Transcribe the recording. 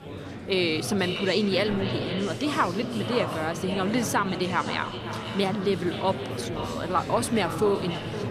øh, som man putter ind i alt muligt andet. Og det har jo lidt med det at gøre, så det hænger jo lidt sammen med det her med at, med at level up og sådan noget. Eller også med at få en...